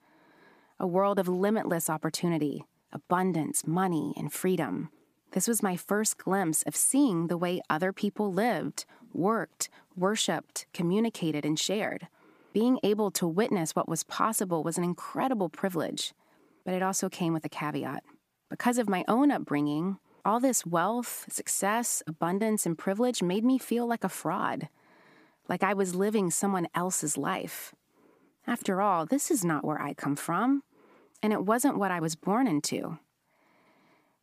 A world of limitless opportunity, abundance, money, and freedom. This was my first glimpse of seeing the way other people lived, worked, worshiped, communicated, and shared. Being able to witness what was possible was an incredible privilege, but it also came with a caveat. Because of my own upbringing, all this wealth, success, abundance, and privilege made me feel like a fraud, like I was living someone else's life. After all, this is not where I come from. And it wasn't what I was born into.